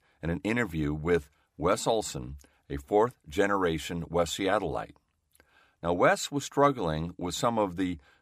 in an interview with Wes Olson, a fourth generation West Seattleite. Now, Wes was struggling with some of the